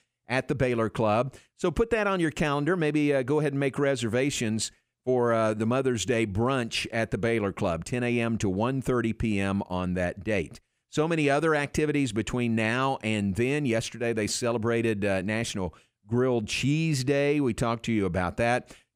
at the baylor club so put that on your calendar maybe uh, go ahead and make reservations for uh, the mother's day brunch at the baylor club 10 a.m to 1.30 p.m on that date so many other activities between now and then yesterday they celebrated uh, national Grilled Cheese Day. We talked to you about that